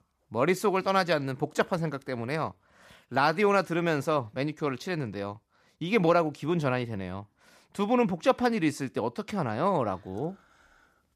머릿속을 떠나지 않는 복잡한 생각 때문에요. 라디오나 들으면서 매니큐어를 칠했는데요. 이게 뭐라고 기분 전환이 되네요. 두 분은 복잡한 일이 있을 때 어떻게 하나요? 라고.